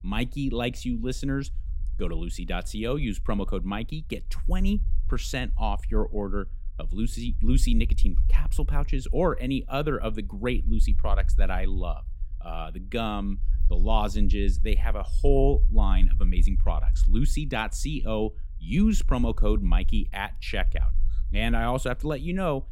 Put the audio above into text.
Mikey likes you listeners, go to Lucy.co, use promo code Mikey. Get 20% off your order of Lucy Lucy nicotine capsule pouches or any other of the great Lucy products that I love. Uh the gum the lozenges, they have a whole line of amazing products. Lucy.co, use promo code Mikey at checkout. And I also have to let you know,